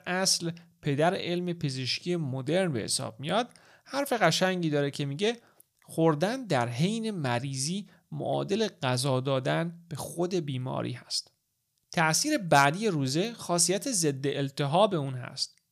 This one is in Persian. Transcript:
اصل پدر علم پزشکی مدرن به حساب میاد حرف قشنگی داره که میگه خوردن در حین مریضی معادل غذا دادن به خود بیماری هست. تأثیر بعدی روزه خاصیت ضد التهاب اون هست.